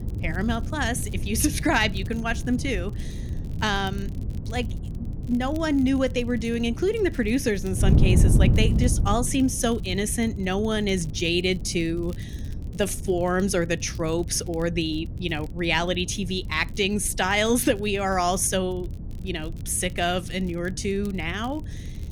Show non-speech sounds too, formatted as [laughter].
Paramount Plus. If you subscribe, [laughs] you can watch them too. Um like no one knew what they were doing including the producers in some cases like they just all seem so innocent no one is jaded to the forms or the tropes or the you know reality tv acting styles that we are all so you know sick of inured to now